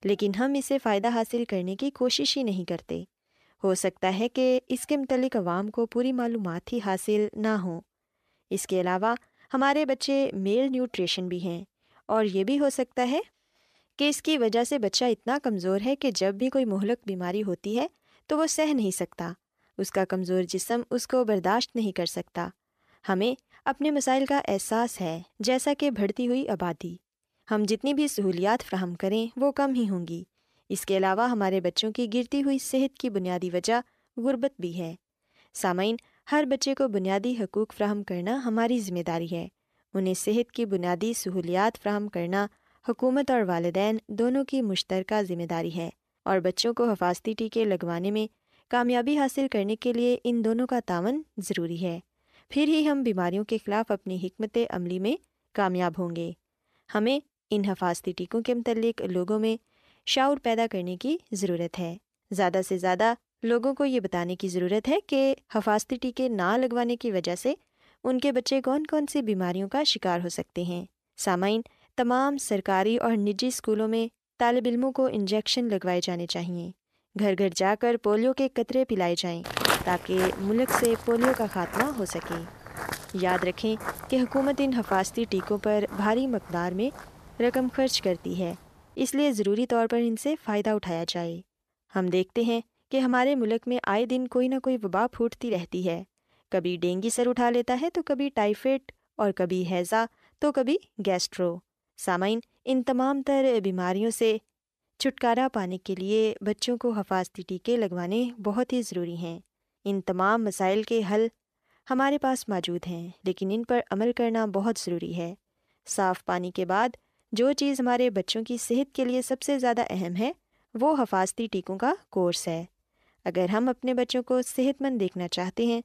لیکن ہم اسے فائدہ حاصل کرنے کی کوشش ہی نہیں کرتے ہو سکتا ہے کہ اس کے متعلق عوام کو پوری معلومات ہی حاصل نہ ہوں اس کے علاوہ ہمارے بچے میل نیوٹریشن بھی ہیں اور یہ بھی ہو سکتا ہے اس کی وجہ سے بچہ اتنا کمزور ہے کہ جب بھی کوئی مہلک بیماری ہوتی ہے تو وہ سہ نہیں سکتا اس کا کمزور جسم اس کو برداشت نہیں کر سکتا ہمیں اپنے مسائل کا احساس ہے جیسا کہ بڑھتی ہوئی آبادی ہم جتنی بھی سہولیات فراہم کریں وہ کم ہی ہوں گی اس کے علاوہ ہمارے بچوں کی گرتی ہوئی صحت کی بنیادی وجہ غربت بھی ہے سامعین ہر بچے کو بنیادی حقوق فراہم کرنا ہماری ذمہ داری ہے انہیں صحت کی بنیادی سہولیات فراہم کرنا حکومت اور والدین دونوں کی مشترکہ ذمہ داری ہے اور بچوں کو حفاظتی ٹیکے لگوانے میں کامیابی حاصل کرنے کے لیے ان دونوں کا تعاون ضروری ہے پھر ہی ہم بیماریوں کے خلاف اپنی حکمت عملی میں کامیاب ہوں گے ہمیں ان حفاظتی ٹیکوں کے متعلق لوگوں میں شعور پیدا کرنے کی ضرورت ہے زیادہ سے زیادہ لوگوں کو یہ بتانے کی ضرورت ہے کہ حفاظتی ٹیکے نہ لگوانے کی وجہ سے ان کے بچے کون کون سی بیماریوں کا شکار ہو سکتے ہیں سامعین تمام سرکاری اور نجی اسکولوں میں طالب علموں کو انجیکشن لگوائے جانے چاہئیں گھر گھر جا کر پولیو کے قطرے پلائے جائیں تاکہ ملک سے پولیو کا خاتمہ ہو سکے یاد رکھیں کہ حکومت ان حفاظتی ٹیکوں پر بھاری مقدار میں رقم خرچ کرتی ہے اس لیے ضروری طور پر ان سے فائدہ اٹھایا جائے ہم دیکھتے ہیں کہ ہمارے ملک میں آئے دن کوئی نہ کوئی وبا پھوٹتی رہتی ہے کبھی ڈینگی سر اٹھا لیتا ہے تو کبھی ٹائیفائڈ اور کبھی ہیضہ تو کبھی گیسٹرو سامعین ان تمام تر بیماریوں سے چھٹکارا پانے کے لیے بچوں کو حفاظتی ٹیکے لگوانے بہت ہی ضروری ہیں ان تمام مسائل کے حل ہمارے پاس موجود ہیں لیکن ان پر عمل کرنا بہت ضروری ہے صاف پانی کے بعد جو چیز ہمارے بچوں کی صحت کے لیے سب سے زیادہ اہم ہے وہ حفاظتی ٹیکوں کا کورس ہے اگر ہم اپنے بچوں کو صحت مند دیکھنا چاہتے ہیں